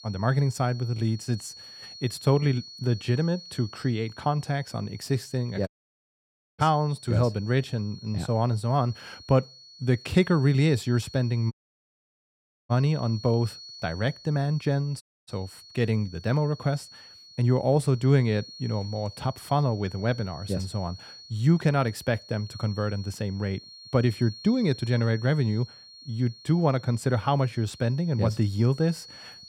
on the marketing side with the leads it's it's totally legitimate to create contacts on existing yes. accounts to yes. help enrich and, and yeah. so on and so on but the kicker really is you're spending money on both direct demand gen so f- getting the demo request and you're also doing it you know more top funnel with the webinars yes. and so on you cannot expect them to convert at the same rate. But if you're doing it to generate revenue, you do want to consider how much you're spending and yes. what the yield is,